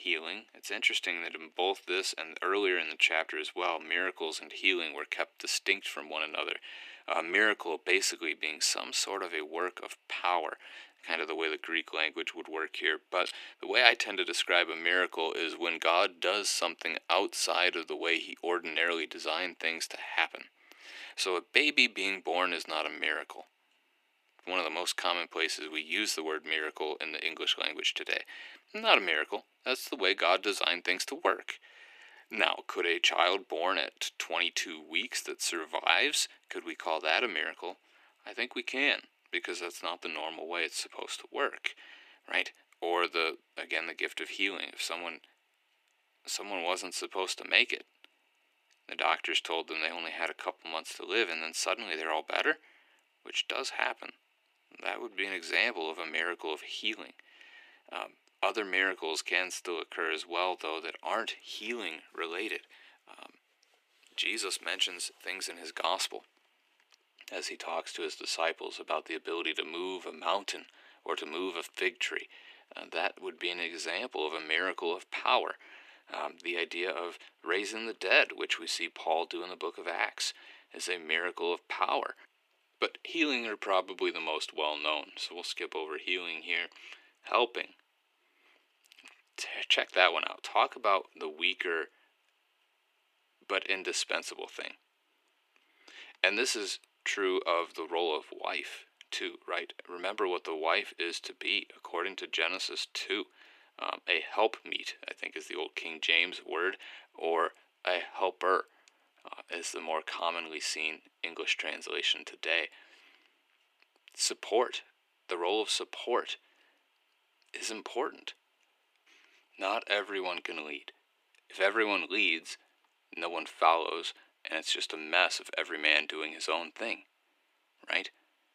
healing. It's interesting that in both this and earlier in the chapter as well, miracles and healing were kept distinct from one another. A miracle basically being some sort of a work of power, kind of the way the Greek language would work here. But the way I tend to describe a miracle is when God does something outside of the way He ordinarily designed things to happen so a baby being born is not a miracle one of the most common places we use the word miracle in the english language today not a miracle that's the way god designed things to work now could a child born at 22 weeks that survives could we call that a miracle i think we can because that's not the normal way it's supposed to work right or the again the gift of healing if someone someone wasn't supposed to make it the doctors told them they only had a couple months to live, and then suddenly they're all better, which does happen. That would be an example of a miracle of healing. Um, other miracles can still occur as well, though, that aren't healing related. Um, Jesus mentions things in his gospel as he talks to his disciples about the ability to move a mountain or to move a fig tree. Uh, that would be an example of a miracle of power. Um, the idea of Raising the dead, which we see Paul do in the book of Acts, is a miracle of power. But healing are probably the most well known. So we'll skip over healing here. Helping. T- check that one out. Talk about the weaker but indispensable thing. And this is true of the role of wife, too, right? Remember what the wife is to be, according to Genesis 2. Um, a helpmeet, I think, is the old King James word. Or a helper uh, is the more commonly seen English translation today. Support, the role of support, is important. Not everyone can lead. If everyone leads, no one follows, and it's just a mess of every man doing his own thing, right?